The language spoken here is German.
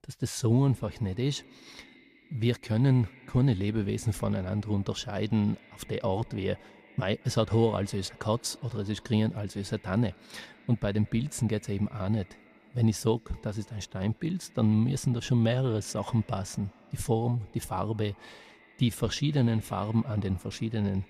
dass das so einfach nicht ist. Wir können keine Lebewesen voneinander unterscheiden auf der Art, wie es hat hoher als ein Katz oder es ist also als eine Tanne. Und bei den Pilzen geht es eben auch nicht. Wenn ich sage, das ist ein Steinpilz, dann müssen da schon mehrere Sachen passen: die Form, die Farbe, die verschiedenen Farben an den verschiedenen